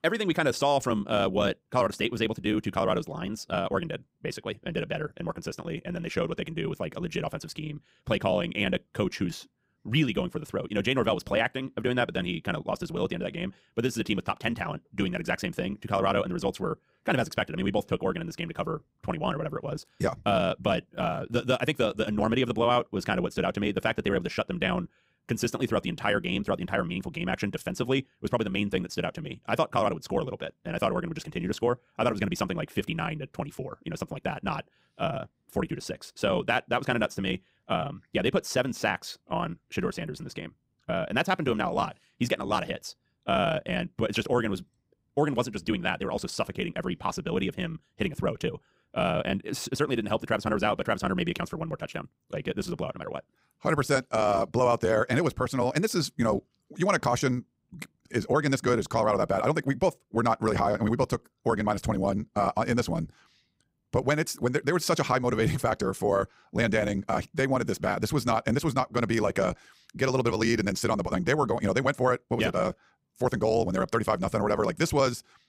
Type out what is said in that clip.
everything we kind of saw from uh, what Colorado State was able to do to Colorado's lines, uh, Oregon did basically, and did it better and more consistently. And then they showed what they can do with like a legit offensive scheme, play calling, and a coach who's really going for the throat. You know, Jay Norvell was play acting of doing that, but then he kind of lost his will at the end of that game. But this is a team with top ten talent. Doing that exact same thing to Colorado, and the results were kind of as expected. I mean, we both took Oregon in this game to cover twenty-one or whatever it was. Yeah, uh, but uh, the the I think the the enormity of the blowout was kind of what stood out to me. The fact that they were able to shut them down consistently throughout the entire game, throughout the entire meaningful game action defensively, was probably the main thing that stood out to me. I thought Colorado would score a little bit, and I thought Oregon would just continue to score. I thought it was going to be something like fifty nine to twenty four, you know, something like that, not uh, forty two to six. So that that was kind of nuts to me. Um, yeah, they put seven sacks on Shador Sanders in this game, uh, and that's happened to him now a lot. He's getting a lot of hits, uh, and but it's just Oregon was, Oregon wasn't just doing that; they were also suffocating every possibility of him hitting a throw too. Uh, And it s- certainly it didn't help that Travis Hunter was out, but Travis Hunter maybe accounts for one more touchdown. Like it- this is a blowout no matter what. 100% uh, blowout there. And it was personal. And this is, you know, you want to caution is Oregon this good? Is Colorado that bad? I don't think we both were not really high. I mean, we both took Oregon minus 21 uh, in this one. But when it's, when there, there was such a high motivating factor for, Landanning, uh, they wanted this bad. This was not, and this was not going to be like a get a little bit of a lead and then sit on the Like mean, They were going, you know, they went for it. What was yeah. it? Uh, fourth and goal when they were up thirty-five, nothing or whatever. Like this was